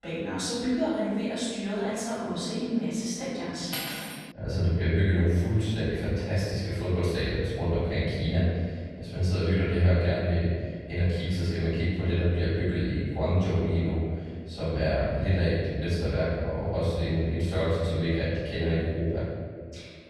så bygger og renoverer styret altså også en masse stadions. Altså der bliver bygget nogle fuldstændig fantastiske fodboldstadions rundt omkring i Kina. Hvis man sidder og lytter det her og gerne vil ind og kigge, så skal man kigge på det, der bliver bygget i Guangzhou lige nu, som er lidt af et mesterværk og også en, en størrelse, som vi ikke rigtig kender i Europa.